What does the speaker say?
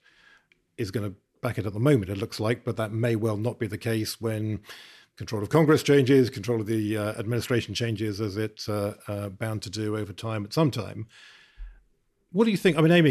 is going to back it at the moment, it looks like, but that may well not be the case when control of Congress changes, control of the uh, administration changes, as it's uh, uh, bound to do over time at some time. What do you think? I mean,